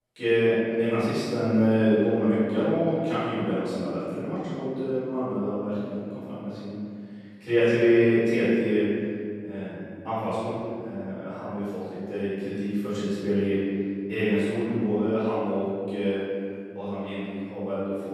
eh, en assist den eh, gångna veckan och kanske gjorde en av sina bättre matcher mot eh, Malmö där han verkligen kom fram med sin kreativitet i eh, anfallszon. Eh, han har ju fått lite kritik för sitt spel i egen zon, både han och eh, Adam Ginning har väl